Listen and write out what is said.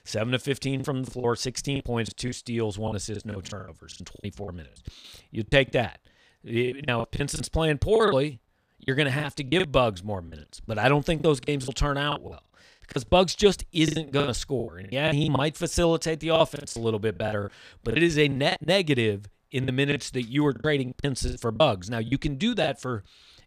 seven to fifteen from the floor, sixteen points, two steals, one assist, no turnovers in twenty-four minutes. You take that. Now, if Pinson's playing poorly, you're going to have to give Bugs more minutes. But I don't think those games will turn out well because Bugs just isn't going to score. And yeah, he might facilitate the offense a little bit better, but it is a net negative. In the minutes that you are trading Pinson for Bugs. Now, you can do that for,